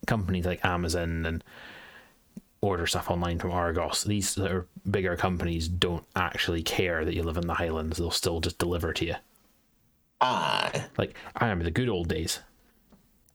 companies like Amazon and order stuff online from Argos. These that are bigger companies don't actually care that you live in the Highlands; they'll still just deliver to you. Ah, like I remember the good old days